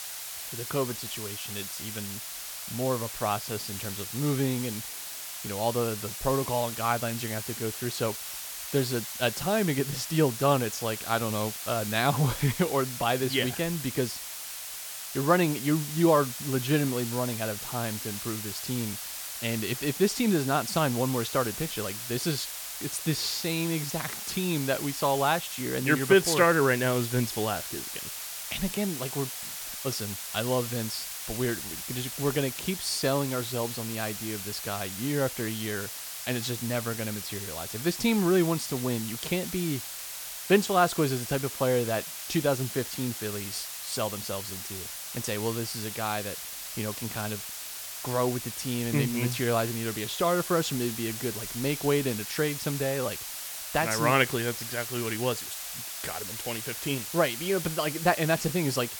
with the COVID situation, it's even more of a process in terms of moving and, you know, all the, the protocol and guidelines you're gonna have to go through. So there's a, a time to get this deal done. It's like, I don't know uh, now or by this yeah. weekend, because you're running, you, you are legitimately running out of time to improve this team. And if, if this team does not sign one more started pitcher, like this is, it's the same exact team that we saw last year. And your year fifth before. starter right now is Vince Velasquez again. And again, like we're, Listen, I love Vince, but we're we just, we're gonna keep selling ourselves on the idea of this guy year after year, and it's just never gonna materialize. If this team really wants to win, you can't be Vince velasco is the type of player that 2015 Phillies sell themselves into, and say, "Well, this is a guy that you know can kind of grow with the team and mm-hmm. maybe materialize and either be a starter for us or maybe be a good like make weight and a trade someday." Like, that's and ironically, not, that's exactly what he was. He was got him in 2015, right? But, you know, but like that, and that's the thing is like